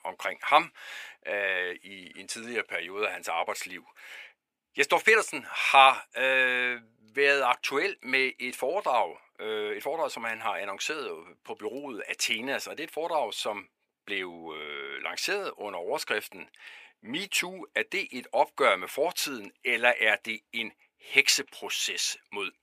omkring ham øh, i, i en tidligere periode af hans arbejdsliv. Jesper Pedersen har øh, været aktuel med et foredrag, øh, et foredrag, som han har annonceret på byrådet Athenas, altså, og det er et foredrag, som blev øh, lanceret under overskriften MeToo. Er det et opgør med fortiden, eller er det en hekseproces mod